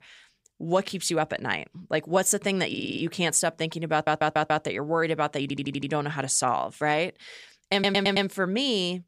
what keeps you up at night? Like, what's the thing that you can't stop thinking about, that you're worried about, that you don't know how to solve, right? And for me,